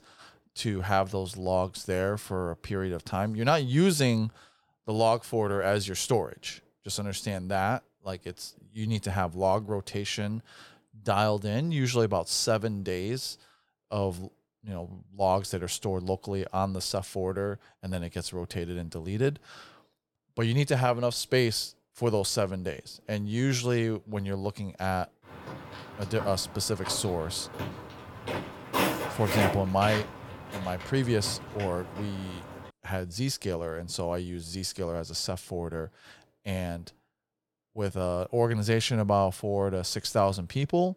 to have those logs there for a period of time. You're not using the log forwarder as your storage. Just understand that. Like it's, you need to have log rotation dialed in, usually about seven days of, you know, logs that are stored locally on the Ceph forwarder, and then it gets rotated and deleted. But you need to have enough space for those seven days, and usually when you're looking at a, a specific source, for example, in my in my previous org we had Zscaler, and so I use Zscaler as a ceph forwarder, and with a organization about four to six thousand people,